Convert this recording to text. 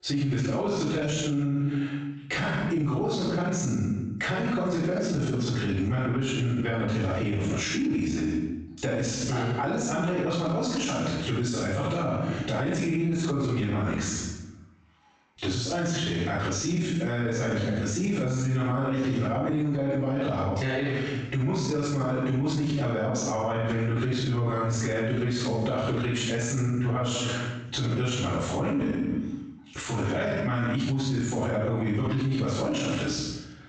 sich ein bisschen auszutesten, im Großen und Ganzen keine Konsequenzen dafür zu kriegen. Man, du bist in Werner Therapie auf einer Spielwiese. Da ist Nein. alles andere erstmal ausgeschaltet. Du bist einfach da. Der einzige Deal ist, konsumier mal nichts das ist das Einzige. aggressiv, äh, sei nicht aggressiv, also die normalen rechtlichen Rahmenbedingungen gelten weiter, aber ja, eben. du musst erstmal, du musst nicht Erwerbsarbeit bringen, du kriegst Übergangsgeld, du kriegst Obdach, du kriegst Essen, du hast zum ersten Mal auch Freunde. Voll geil. Man, ich wusste vorher irgendwie wirklich nicht, was Freundschaft ist.